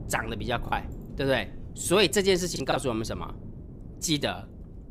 涨得比较快，对不对？所以这件事情告诉我们什么？记得